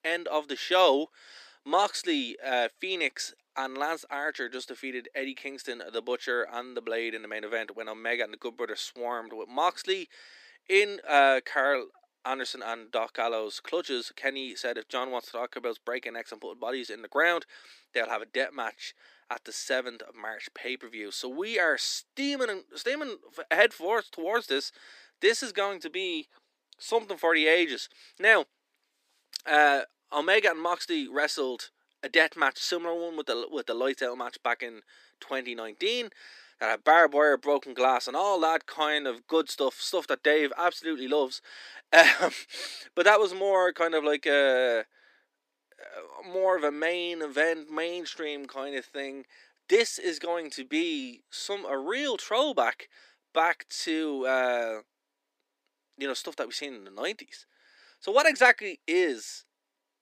end of the show. Moxley, uh, Phoenix, and Lance Archer just defeated Eddie Kingston, the Butcher, and the Blade in the main event when Omega and the Good Brother swarmed with Moxley in uh, Carl. Anderson and Doc Gallows clutches. Kenny said, "If John wants to talk about breaking necks and putting bodies in the ground, they'll have a death match at the seventh of March pay-per-view." So we are steaming and steaming head forth towards this. This is going to be something for the ages. Now, uh Omega and Moxley wrestled a death match, similar one with the with the lights out match back in 2019. A barbed wire broken glass and all that kind of good stuff stuff that dave absolutely loves um, but that was more kind of like a, a more of a main event mainstream kind of thing this is going to be some a real throwback back to uh you know stuff that we've seen in the 90s so what exactly is